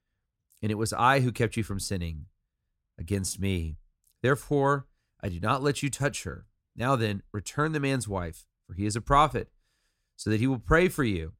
and it was I who kept you from sinning against me. Therefore, I do not let you touch her. Now then, return the man's wife, for he is a prophet, so that he will pray for you,